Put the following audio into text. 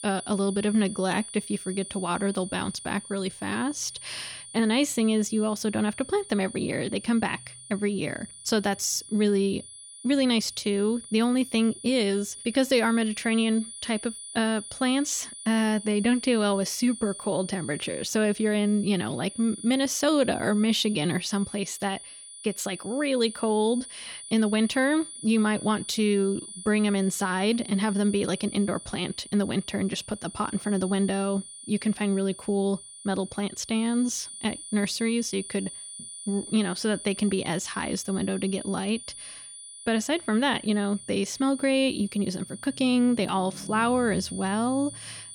Uh, a little bit of neglect. If you forget to water, they'll bounce back really fast. And the nice thing is, you also don't have to plant them every year. They come back every year. So that's really, really nice too. The only thing is, because they are Mediterranean type of uh, plants, uh, they don't do well with super cold temperatures. So if you're in, you know, like Minnesota or Michigan or someplace that gets like really cold in the winter you might want to bring them inside and have them be like an indoor plant in the winter and just put the pot in front of the window you can find really cool metal plant stands at nurseries so you could you know so that they can be as high as the window to get light but aside from that you know they smell great you can use them for cooking they all flower as well